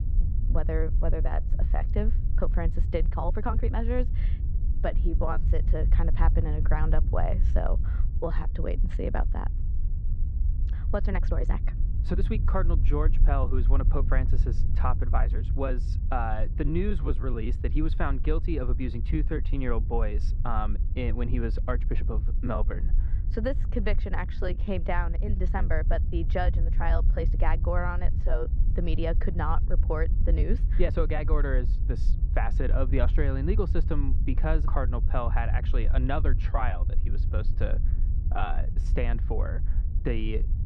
whether whether that's effective pope francis did call for concrete measures but he wants it to kind of happen in a ground up way so we'll have to wait and see about that What's our next story, Zach? So this week, Cardinal George Pell, who is one of Pope Francis's top advisors, was uh, the news was released that he was found guilty of abusing two thirteen-year-old boys um, in, when he was Archbishop of Melbourne. So this conviction actually came down in December, but the judge in the trial placed a gag order on it, so the media could not report the news. Yeah, so a gag order is this facet of the Australian legal system because Cardinal Pell had actually another trial that he was supposed to uh, stand for the